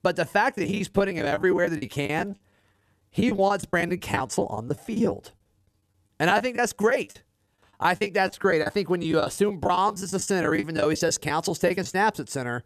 But the fact that he's putting him everywhere that he can, he wants Brandon Council on the field. And I think that's great. I think that's great. I think when you assume Brahms is a center, even though he says Council's taking snaps at center,